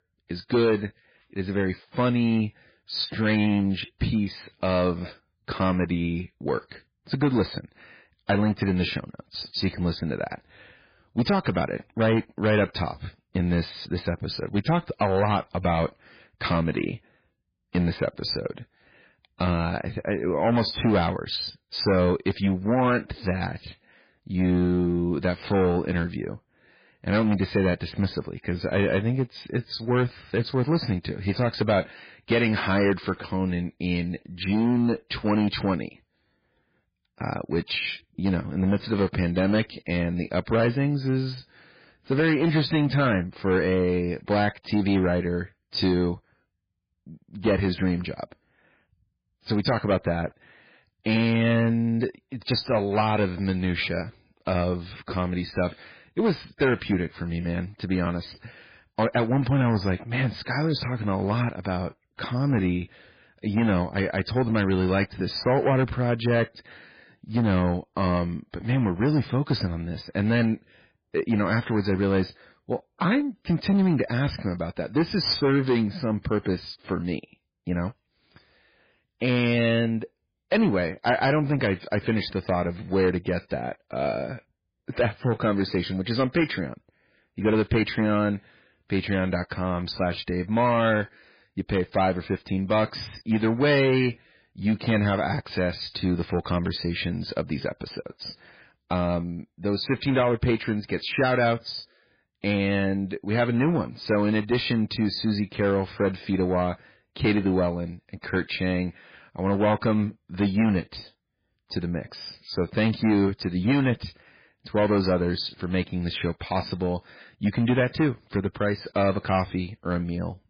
is good it is a very funny strange piece of comedy work it's a good listen i linked it in the show notes so you can listen to that we talk about it right right up top in this this episode we talked a lot about comedy in this episode uh, almost two hours so, if you want that, you that full interview, and I don't mean to say that dismissively, because I, I think it's it's worth it's worth listening to. He talks about getting hired for Conan in June 2020, uh, which you know, in the midst of a pandemic and the uprisings, is it's a very interesting time for a black TV writer to get his dream job. So we talk about that. And just a lot of minutiae of comedy stuff. It was therapeutic for me, man, to be honest. At one point, I was like, man, Skylar's talking a lot about comedy. You know, I, I told him I really liked this saltwater project, you know, um, but man, we're really focusing on this. And then, you know, afterwards, I realized, well, I'm continuing to ask him about that. This is serving some purpose for me, you know? And anyway I, I don't think I've, I finished the thought of where to get that uh, that full conversation which is on patreon you go to the patreon patreon.com slash Dave Mar you pay five or 15 bucks either way you can have access to the full conversations of these episodes um, those $15 patrons get shout outs and we have a new one so in addition to Susie Carroll Fred Fitawa, Katie Llewellyn and Kurt Chang I want to welcome the unit to the mix. So thank you to the unit to all those others for making this show possible. You can do that too for the price of a coffee or a meal